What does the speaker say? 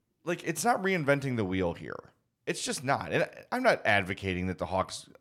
like it's not reinventing the wheel here. It's just not. And I'm not advocating that the Hawks